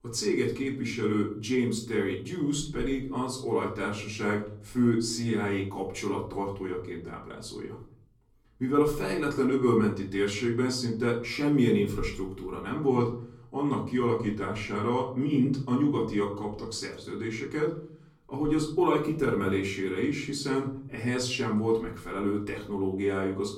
a céget képviselő James Terry Deust pedig az olajtársaság fő CIA kapcsolattartójaként ábrázolja. Mivel a fejletlen öbölmenti térségben szinte semmilyen infrastruktúra nem volt, annak kialakítására mind a nyugatiak kaptak szerződéseket, ahogy az olaj kitermelésére is, hiszen ehhez sem volt megfelelő technológiájuk az